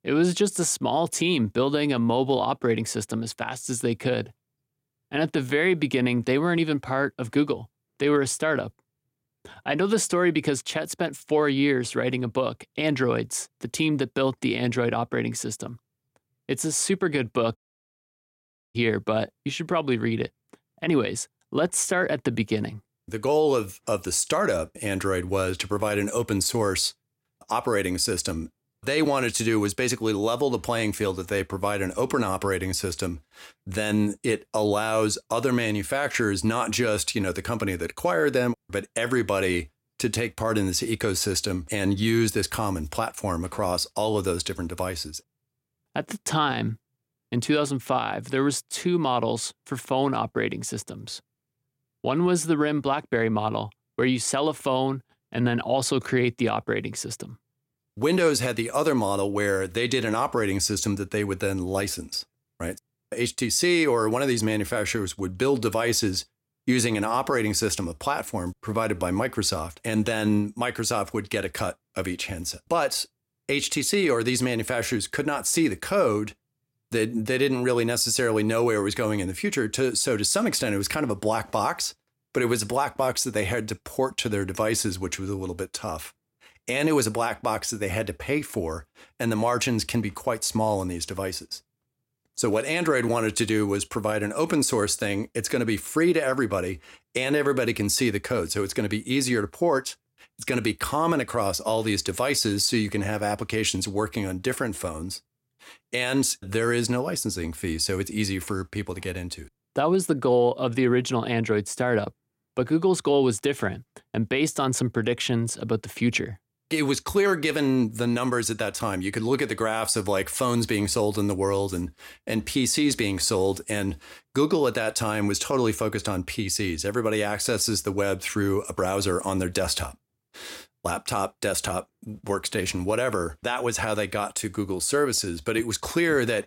It was just a small team building a mobile operating system as fast as they could. And at the very beginning, they weren't even part of Google. They were a startup. I know this story because Chet spent four years writing a book, Androids, the team that built the Android operating system. It's a super good book, here, but you should probably read it. Anyways, let's start at the beginning. The goal of, of the startup Android was to provide an open source operating system. They wanted to do was basically level the playing field that they provide an open operating system then it allows other manufacturers not just you know the company that acquired them but everybody to take part in this ecosystem and use this common platform across all of those different devices. At the time in 2005 there was two models for phone operating systems. One was the RIM BlackBerry model where you sell a phone and then also create the operating system. Windows had the other model where they did an operating system that they would then license, right? HTC or one of these manufacturers would build devices using an operating system, a platform provided by Microsoft, and then Microsoft would get a cut of each handset. But HTC or these manufacturers could not see the code, they, they didn't really necessarily know where it was going in the future. To, so, to some extent, it was kind of a black box, but it was a black box that they had to port to their devices, which was a little bit tough. And it was a black box that they had to pay for, and the margins can be quite small in these devices. So, what Android wanted to do was provide an open source thing. It's going to be free to everybody, and everybody can see the code. So, it's going to be easier to port. It's going to be common across all these devices, so you can have applications working on different phones. And there is no licensing fee, so it's easy for people to get into. That was the goal of the original Android startup. But Google's goal was different and based on some predictions about the future it was clear given the numbers at that time you could look at the graphs of like phones being sold in the world and and PCs being sold and google at that time was totally focused on PCs everybody accesses the web through a browser on their desktop laptop desktop workstation whatever that was how they got to google services but it was clear that